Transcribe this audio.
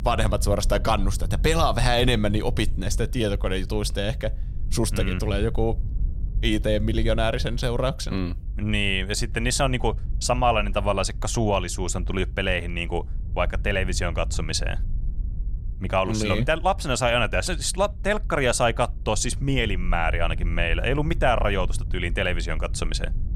Vanhemmat suorastaan kannustaa että pelaa vähän enemmän, niin opit näistä tietokonejutuista ja ehkä sustakin mm. tulee joku IT-miljonäärisen seurauksen. Mm. Niin, ja sitten niissä on niin samalla tavalla se kasvuaalisuus, on tullut jo peleihin niin kuin vaikka television katsomiseen, mikä on ollut niin. silloin. Mitä lapsena sai antaa? Siis telkkaria sai katsoa siis mielinmäärin ainakin meillä. Ei ollut mitään rajoitusta tyyliin television katsomiseen.